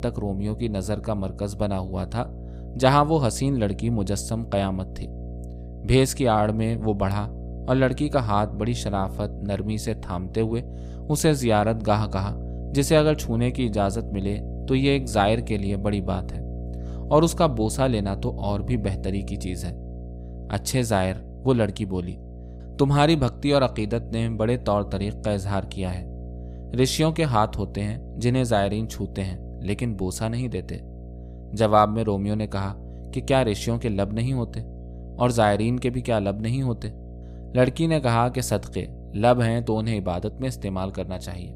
تک رومیوں کی نظر کا مرکز بنا ہوا تھا جہاں وہ حسین لڑکی مجسم قیامت تھی بھیس کی آڑ میں وہ بڑھا اور لڑکی کا ہاتھ بڑی شرافت نرمی سے تھامتے ہوئے اسے زیارت گاہ کہا جسے اگر چھونے کی اجازت ملے تو یہ ایک زائر کے لیے بڑی بات ہے اور اس کا بوسہ لینا تو اور بھی بہتری کی چیز ہے اچھے ظاہر وہ لڑکی بولی تمہاری بھکتی اور عقیدت نے بڑے طور طریق کا اظہار کیا ہے رشیوں کے ہاتھ ہوتے ہیں جنہیں زائرین چھوتے ہیں لیکن بوسا نہیں دیتے جواب میں رومیو نے کہا کہ کیا رشیوں کے لب نہیں ہوتے اور زائرین کے بھی کیا لب نہیں ہوتے لڑکی نے کہا کہ صدقے لب ہیں تو انہیں عبادت میں استعمال کرنا چاہیے